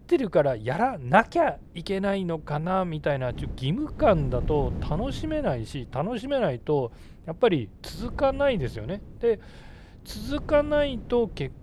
てるからやらなきゃいけないのかなみたいなちょ義務感だと楽しめないし楽しめないとやっぱり続かないですよね。で続かないと結